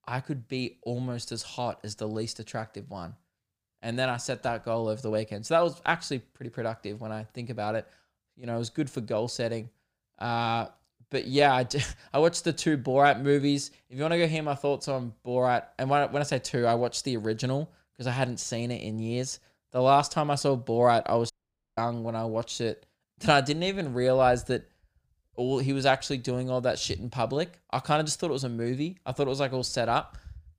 I could be almost as hot as the least attractive one. And then I set that goal over the weekend. So that was actually pretty productive when I think about it. You know, it was good for goal setting. Uh, but yeah, I, did, I watched the two Borat movies. If you want to go hear my thoughts on Borat, and when I, when I say two, I watched the original because I hadn't seen it in years. The last time I saw Borat, I was young when I watched it that I didn't even realize that. All, he was actually doing all that shit in public. I kind of just thought it was a movie. I thought it was like all set up